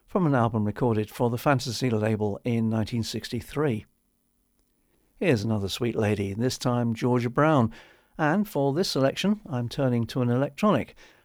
from an album recorded for the fantasy label in nineteen sixty-three. Here's another sweet lady, this time Georgia Brown, and for this selection I'm turning to an electronic.